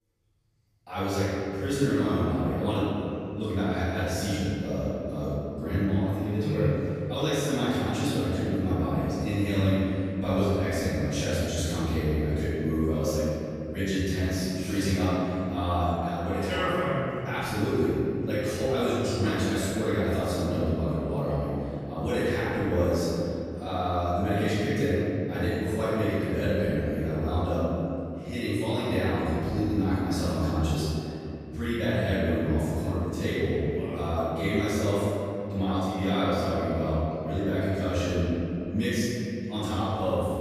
i was like prisoner in my own body i wanted looking back i had a seizure uh, uh, grand mal i think it is mm. where i was like semi-conscious but i couldn't move my body i was inhaling but i wasn't exhaling my chest was just concaving i couldn't move i was like rigid tense oh, freezing up uh, uh, what happened terrifying ha- absolutely like cold i was drenched i swear to god i thought someone dumped a bucket of water on me uh, what had happened was uh, the medication kicked in I didn't quite make it to bed. Apparently, I wound up hitting, falling down, completely knocking myself unconscious. Pretty bad head wound off the corner of the table. Wow. Uh, gave myself the mild TBI I was talking about. Really bad concussion, mixed on top of